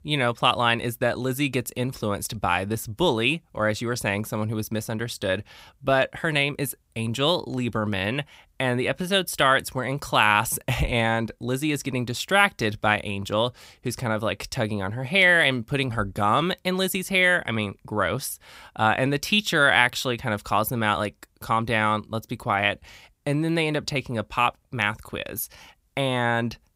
you know, plot line is that Lizzie gets influenced by this bully, or as you were saying, someone who was misunderstood. But her name is Angel Lieberman. And the episode starts, we're in class, and Lizzie is getting distracted by Angel, who's kind of, like, tugging on her hair and putting her gum in Lizzie's hair. I mean, gross. Uh, and the teacher actually kind of calls them out, like, calm down, let's be quiet. And then they end up taking a pop math quiz. And...